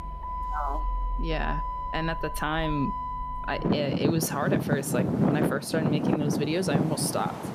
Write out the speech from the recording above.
yeah and at the time i it, it was hard at first like when i first started making those videos i almost stopped